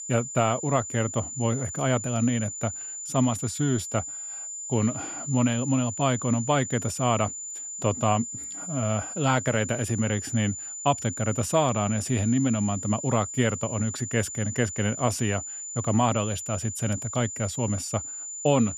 ja tämä urakierto voi ehkä ajatella niin, että samasta syystä, kun monella, monella paikoilla on vaikeaa saada tota, ää, lääkäreitä esimerkiksi, niin apteekkarilta saadaan. Ja siihen nimenomaan tämä urakierto on yksi keskeinen, keskeinen asia, joka mahdollistaa sitten sen, että kaikkea Suomessa on.